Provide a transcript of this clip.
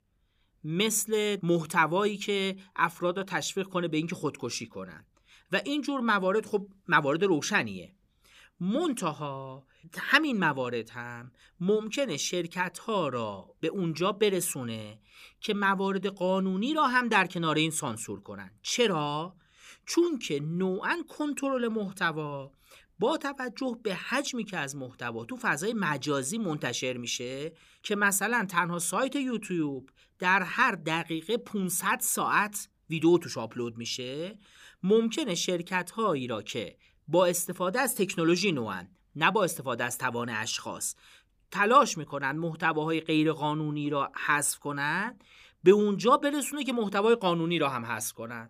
مثل محتوایی که افراد را تشویق کنه به اینکه خودکشی کنن و اینجور موارد خب موارد روشنیه منتها همین موارد هم ممکنه شرکت ها را به اونجا برسونه که موارد قانونی را هم در کنار این سانسور کنند چرا چون که نوعا کنترل محتوا با توجه به حجمی که از محتوا تو فضای مجازی منتشر میشه که مثلا تنها سایت یوتیوب در هر دقیقه 500 ساعت ویدیو توش آپلود میشه ممکنه شرکت هایی را که با استفاده از تکنولوژی نوان نه با استفاده از توان اشخاص تلاش میکنند محتواهای غیر قانونی را حذف کنند به اونجا برسونه که محتوای قانونی را هم حذف